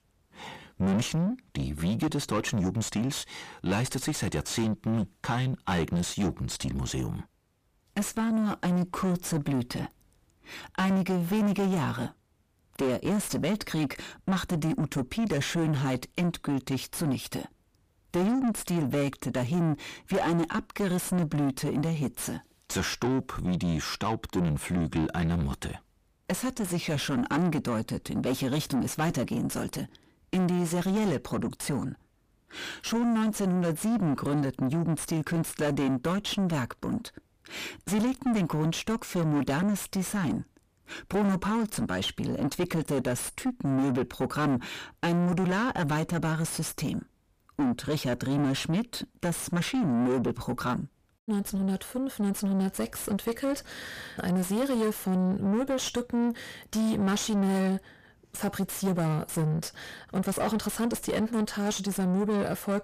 München, die Wiege des deutschen Jugendstils, leistet sich seit Jahrzehnten kein eigenes Jugendstilmuseum. Es war nur eine kurze Blüte. Einige wenige Jahre. Der Erste Weltkrieg machte die Utopie der Schönheit endgültig zunichte. Der Jugendstil wägte dahin wie eine abgerissene Blüte in der Hitze, zerstob wie die staubdünnen Flügel einer Motte. Es hatte sich ja schon angedeutet, in welche Richtung es weitergehen sollte, in die serielle Produktion. Schon 1907 gründeten Jugendstilkünstler den Deutschen Werkbund. Sie legten den Grundstock für modernes Design. Bruno Paul zum Beispiel entwickelte das Typenmöbelprogramm, ein modular erweiterbares System, und Richard Riemer Schmidt das Maschinenmöbelprogramm. 1905, 1906 entwickelt eine Serie von Möbelstücken, die maschinell fabrizierbar sind und was auch interessant ist die endmontage dieser möbel